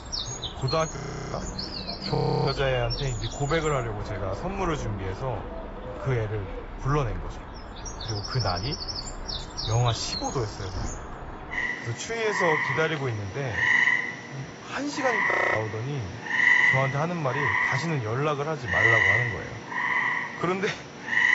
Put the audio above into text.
그 고등학교 때인가? 좋아하는 여자애한테 이제 고백을 하려고 제가 선물을 준비해서 그 애를 불러낸 거죠. 그리고 그 날이 영하 15도였어요, 무려. 그래서 추위에서 기다리고 있는데 이제 한 시간 있다가 나오더니 저한테 하는 말이 다시는 연락을 하지 말라고 하는 거예요. 그런데